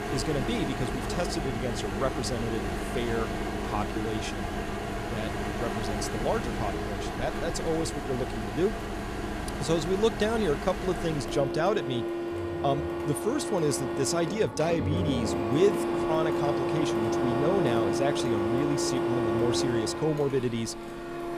is going to be because we've tested it against a representative and fair population that represents the larger population. That, that's always what you're looking to do. So as we look down here, a couple of things jumped out at me. Um, the first one is that this idea of diabetes with chronic complication, which we know now is actually a really se- one of the more serious comorbidities.